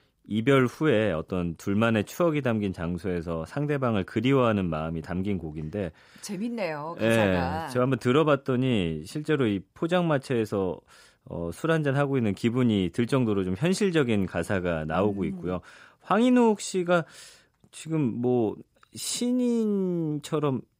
이별 후에 어떤 둘만의 추억이 담긴 장소에서 상대방을 그리워하는 마음이 담긴 곡인데 재밌네요 가사가. 예, 제가 한번 들어봤더니 실제로 이 포장마차에서 어, 술한잔 하고 있는 기분이 들 정도로 좀 현실적인 가사가 나오고 있고요. 음. 황인욱 씨가 지금 뭐 신인처럼